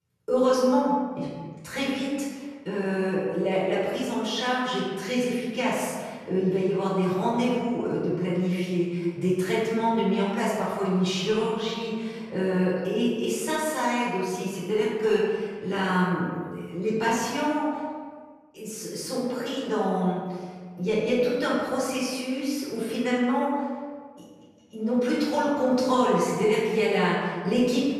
heureusement très vite euh, la, la prise en charge est très efficace euh, il va y avoir des rendez-vous euh, de planifier des traitements de mis en place parfois une chirurgie euh, et, et ça ça aide aussi c'est à dire que la, les patients sont pris dans il y, a, il y a tout un processus où finalement, ils n'ont plus trop le contrôle. C'est-à-dire qu'il y a la, l'équipe